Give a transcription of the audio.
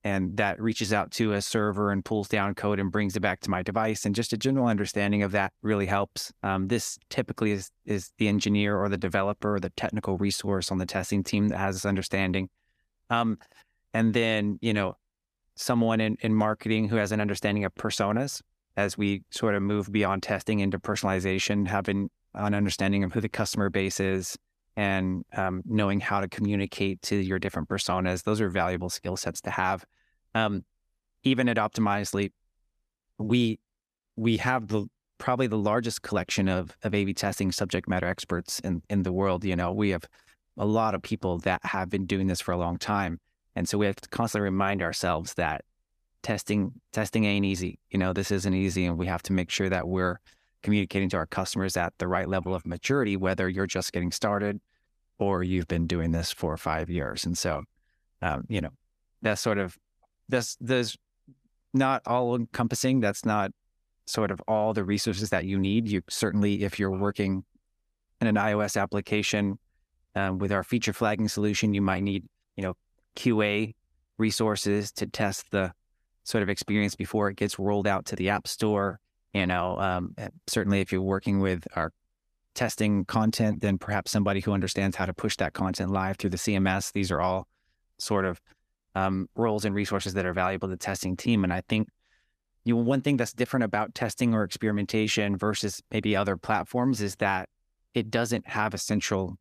and that reaches out to a server and pulls down code and brings it back to my device and just a general understanding of that really helps um, this typically is, is the engineer or the developer or the technical resource on the testing team that has this understanding um, and then you know someone in, in marketing who has an understanding of personas as we sort of move beyond testing into personalization having an understanding of who the customer base is and um, knowing how to communicate to your different personas, those are valuable skill sets to have. Um, even at Optimizely, we we have the probably the largest collection of of A/B testing subject matter experts in in the world. You know, we have a lot of people that have been doing this for a long time, and so we have to constantly remind ourselves that testing testing ain't easy. You know, this isn't easy, and we have to make sure that we're communicating to our customers at the right level of maturity. Whether you're just getting started. Or you've been doing this for five years. And so, um, you know, that's sort of this, there's not all encompassing. That's not sort of all the resources that you need. You certainly, if you're working in an iOS application um, with our feature flagging solution, you might need, you know, QA resources to test the sort of experience before it gets rolled out to the app store. You know, um, certainly if you're working with our Testing content, then perhaps somebody who understands how to push that content live through the CMS. These are all sort of um, roles and resources that are valuable to the testing team. And I think you know, one thing that's different about testing or experimentation versus maybe other platforms is that it doesn't have a central